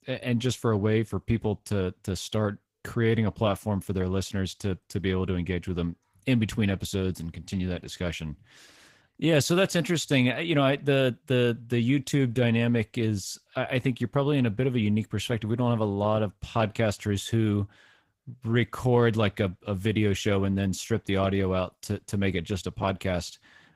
and just for a way for people to to start creating a platform for their listeners to to be able to engage with them in between episodes and continue that discussion yeah so that's interesting you know I, the, the, the youtube dynamic is I, I think you're probably in a bit of a unique perspective we don't have a lot of podcasters who record like a, a video show and then strip the audio out to, to make it just a podcast